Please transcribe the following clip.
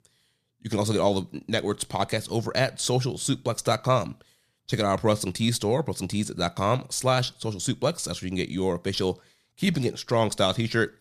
You can also get all the networks' podcasts over at socialsuplex.com. Check out our Pro Wrestling T Store, prowrestlingtees.com/slash/socialsuplex, where you can get your official Keeping It Strong Style T-shirt.